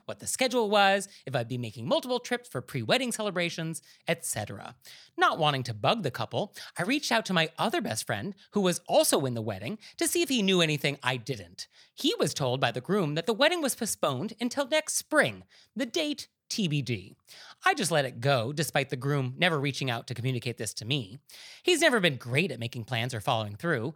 what the schedule was, if I'd be making multiple trips for pre wedding celebrations, etc. Not wanting to bug the couple, I reached out to my other best friend, who was also in the wedding, to see if he knew anything I didn't. He was told by the groom that the wedding was postponed until next spring, the date TBD. I just let it go, despite the groom never reaching out to communicate this to me. He's never been great at making plans or following through,